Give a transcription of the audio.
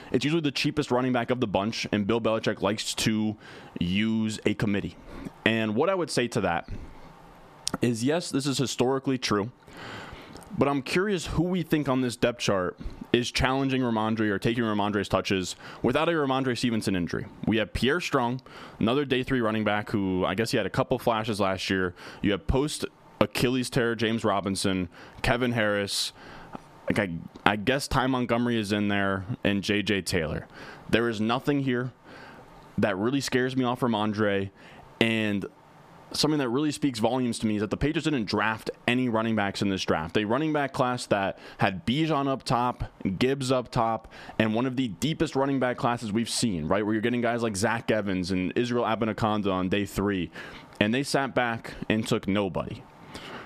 It's usually the cheapest running back of the bunch, and Bill Belichick likes to use a committee. And what I would say to that is yes, this is historically true, but I'm curious who we think on this depth chart is challenging Ramondre or taking Ramondre's touches without a Ramondre Stevenson injury. We have Pierre Strong, another day three running back who I guess he had a couple flashes last year. You have post Achilles terror, James Robinson, Kevin Harris. Like, I. I guess Ty Montgomery is in there and JJ Taylor. There is nothing here that really scares me off from Andre. And something that really speaks volumes to me is that the Pages didn't draft any running backs in this draft. A running back class that had Bijan up top, Gibbs up top, and one of the deepest running back classes we've seen, right? Where you're getting guys like Zach Evans and Israel Abinaconda on day three, and they sat back and took nobody.